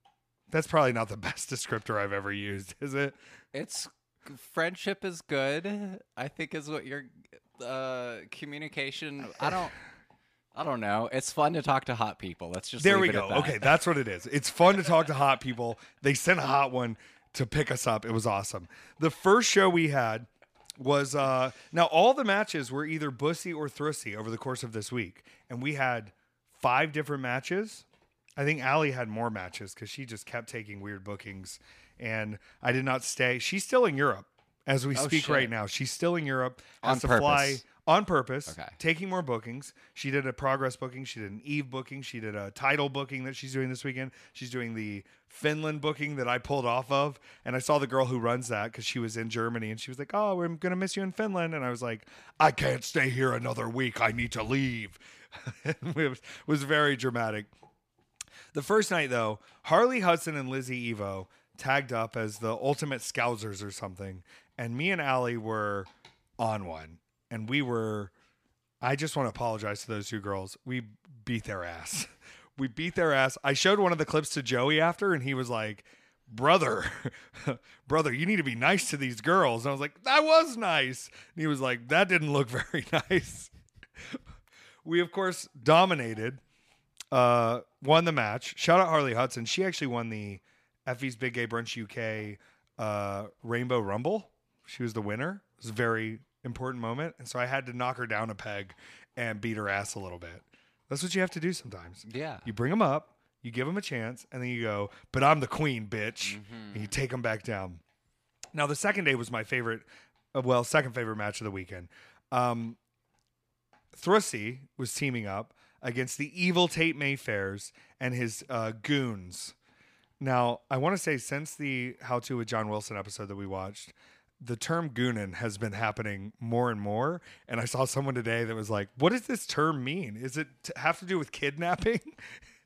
That's probably not the best descriptor I've ever used, is it? It's friendship is good. I think is what your uh, communication. I don't. I don't know. It's fun to talk to hot people. Let's just. There leave we it go. At that. Okay, that's what it is. It's fun to talk to hot people. They sent a hot one to pick us up. It was awesome. The first show we had was uh, now all the matches were either bussy or thrissy over the course of this week, and we had five different matches. I think Allie had more matches because she just kept taking weird bookings, and I did not stay. She's still in Europe as we oh, speak shit. right now. She's still in Europe on fly on, on purpose, okay. taking more bookings. She did a Progress booking. She did an Eve booking. She did a title booking that she's doing this weekend. She's doing the Finland booking that I pulled off of, and I saw the girl who runs that because she was in Germany, and she was like, "Oh, we're gonna miss you in Finland." And I was like, "I can't stay here another week. I need to leave." it was very dramatic. The first night, though, Harley Hudson and Lizzie Evo tagged up as the ultimate scousers or something. And me and Allie were on one. And we were, I just want to apologize to those two girls. We beat their ass. We beat their ass. I showed one of the clips to Joey after, and he was like, Brother, brother, you need to be nice to these girls. And I was like, That was nice. And he was like, That didn't look very nice. We, of course, dominated. Uh, won the match. Shout out Harley Hudson. She actually won the Effie's Big Gay Brunch UK uh, Rainbow Rumble. She was the winner. It was a very important moment, and so I had to knock her down a peg and beat her ass a little bit. That's what you have to do sometimes. Yeah, you bring them up, you give them a chance, and then you go. But I'm the queen, bitch. Mm-hmm. And you take them back down. Now the second day was my favorite, well, second favorite match of the weekend. Um, Thrussy was teaming up. Against the evil Tate Mayfairs and his uh, goons. Now, I want to say since the How to with John Wilson episode that we watched, the term "goonin" has been happening more and more. And I saw someone today that was like, "What does this term mean? Is it t- have to do with kidnapping?"